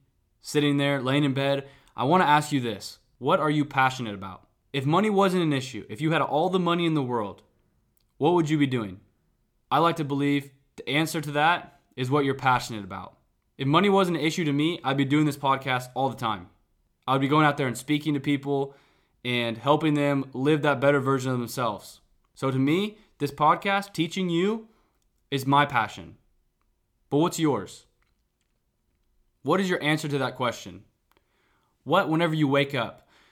Sitting there, laying in bed, I wanna ask you this. What are you passionate about? If money wasn't an issue, if you had all the money in the world, what would you be doing? I like to believe the answer to that is what you're passionate about. If money wasn't an issue to me, I'd be doing this podcast all the time. I'd be going out there and speaking to people and helping them live that better version of themselves. So to me, this podcast, teaching you, is my passion. But what's yours? What is your answer to that question? What, whenever you wake up